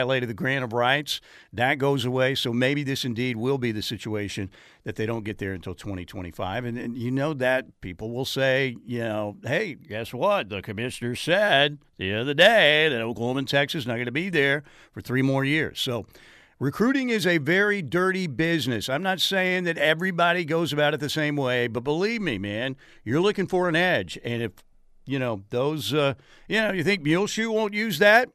the grant of rights, that goes away. So maybe this indeed will be the situation that they don't get there until 2025. And, and you know that people will say, you know, hey, guess what? The commissioner said the other day that Oklahoma and Texas are not going to be there for three more years. So recruiting is a very dirty business. I'm not saying that everybody goes about it the same way, but believe me, man, you're looking for an edge. And if you know those, uh, you know, you think Mule Shoe won't use that.